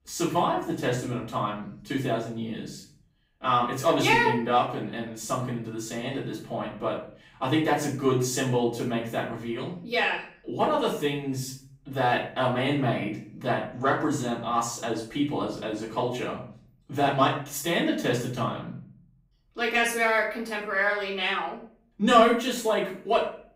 survive the testament of time 2000 years um it's obviously yeah. dinged up and, and sunken into the sand at this point but i think that's a good symbol to make that reveal yeah what are the things that are man made that represent us as people as as a culture that might stand the test of time like as we are contemporarily now no, just like what